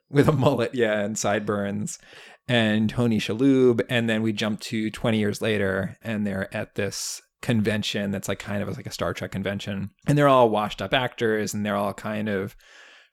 with a mullet, yeah, and sideburns, and Tony Shaloub. And then we jump to twenty years later, and they're at this convention that's like kind of like a Star Trek convention, and they're all washed up actors, and they're all kind of.